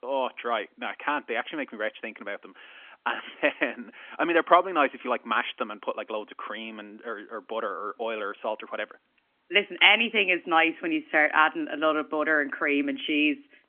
oh, dry. No, I can't. They actually make me wretch thinking about them. And then, I mean, they're probably nice if you like mash them and put like loads of cream and or, or butter or oil or salt or whatever. Listen, anything is nice when you start adding a lot of butter and cream and cheese.